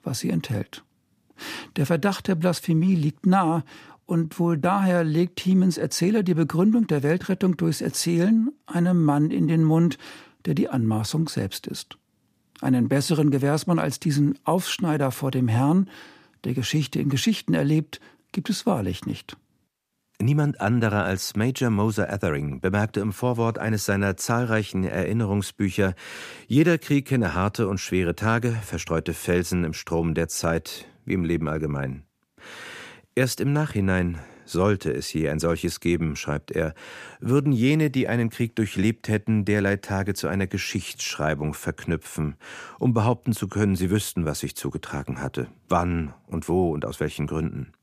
was sie enthält. Der Verdacht der Blasphemie liegt nahe, und wohl daher legt Hiemens Erzähler die Begründung der Weltrettung durchs Erzählen einem Mann in den Mund, der die Anmaßung selbst ist. Einen besseren Gewährsmann als diesen Aufschneider vor dem Herrn, der Geschichte in Geschichten erlebt, gibt es wahrlich nicht. Niemand anderer als Major Moser Ethering bemerkte im Vorwort eines seiner zahlreichen Erinnerungsbücher Jeder Krieg kenne harte und schwere Tage, verstreute Felsen im Strom der Zeit wie im Leben allgemein. Erst im Nachhinein sollte es je ein solches geben, schreibt er, würden jene, die einen Krieg durchlebt hätten, derlei Tage zu einer Geschichtsschreibung verknüpfen, um behaupten zu können, sie wüssten, was sich zugetragen hatte, wann und wo und aus welchen Gründen.